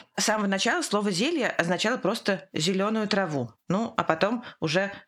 С самого начала слово «зелье» означало просто зеленую траву», ну, а потом уже